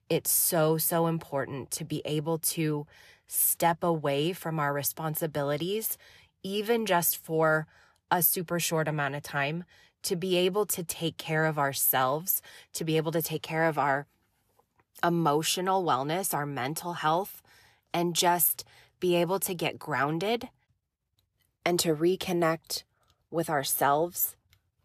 It's so, so important to be able to step away from our responsibilities, even just for a super short amount of time, to be able to take care of ourselves, to be able to take care of our emotional wellness, our mental health, and just be able to get grounded and to reconnect with ourselves,